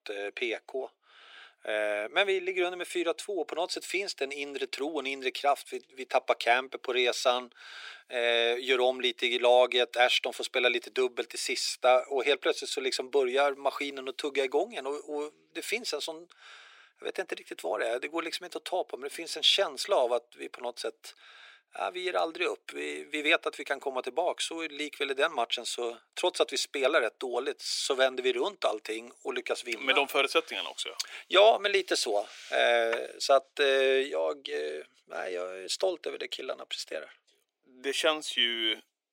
eh, PK. Eh, men vi ligger under med 4-2 och på något sätt finns det en inre tro, en inre kraft. Vi, vi tappar kampen på resan, eh, gör om lite i laget. Ashton får spela lite dubbelt i sista och helt plötsligt så liksom börjar maskinen att tugga igång och, och en. sån jag vet inte riktigt vad det är, det går liksom inte att ta på men det finns en känsla av att vi på något sätt ja, vi ger aldrig upp. Vi, vi vet att vi kan komma tillbaka, så likväl i den matchen i så trots att vi spelar rätt dåligt så vänder vi runt allting och lyckas vinna. Med de förutsättningarna? också? Ja, men lite så. Eh, så att eh, jag, eh, nej, jag är stolt över det killarna presterar. Det känns ju...